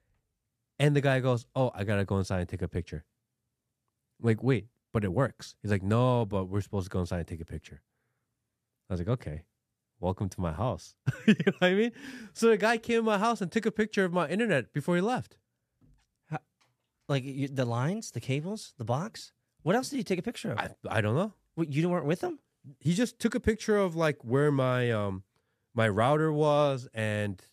and the guy goes oh i gotta go inside and take a picture I'm like wait but it works he's like no but we're supposed to go inside and take a picture i was like okay welcome to my house you know what i mean so the guy came to my house and took a picture of my internet before he left How, like the lines the cables the box what else did he take a picture of i, I don't know wait, you weren't with him he just took a picture of like where my um my router was and